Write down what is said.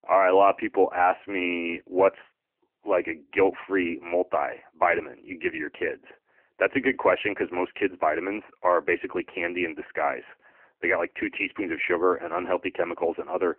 All right, a lot of people ask me what's like a guilt-free multivitamin you give your kids. That's a good question because most kids' vitamins are basically candy in disguise. They got like two teaspoons of sugar and unhealthy chemicals and other